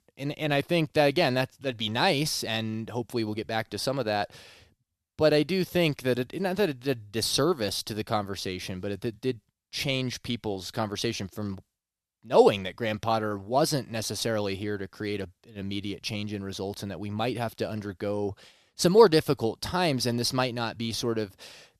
And, and I think that again, that's, that'd be nice. And hopefully we'll get back to some of that but i do think that it not that it did disservice to the conversation but it, it did change people's conversation from knowing that graham potter wasn't necessarily here to create a, an immediate change in results and that we might have to undergo some more difficult times and this might not be sort of